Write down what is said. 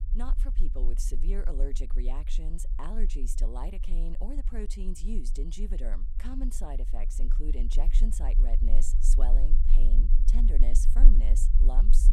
Not for people with severe allergic reactions, allergies to lidocaine or the proteins used in Juvederm. Common side effects include injection site redness, swelling, pain, tenderness, firmness, lumps,